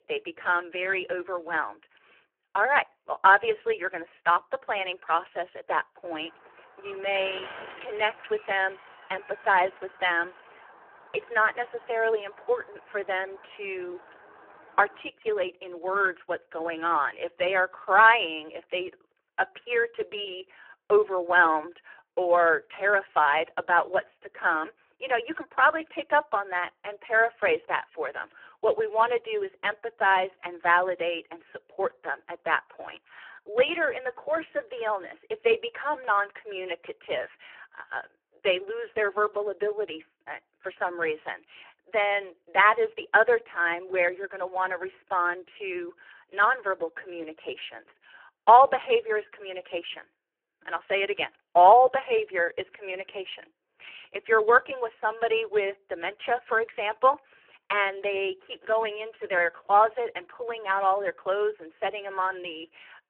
They become very overwhelmed. All right, well, obviously, you're going to stop the planning process at that point. You may connect with them, empathize with them. It's not necessarily important for them to articulate in words what's going on. If they are crying, if they appear to be Overwhelmed or terrified about what's to come, you know, you can probably pick up on that and paraphrase that for them. What we want to do is empathize and validate and support them at that point. Later in the course of the illness, if they become non communicative, uh, they lose their verbal ability for some reason, then that is the other time where you're going to want to respond to nonverbal communications. All behavior is communication and i'll say it again all behavior is communication if you're working with somebody with dementia for example and they keep going into their closet and pulling out all their clothes and setting them on the um,